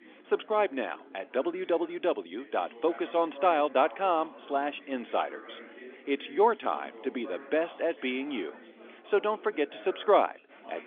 subscribe now at www.focusonstyle.com/insiders it's your time to be the best at being you so don't forget to subscribe at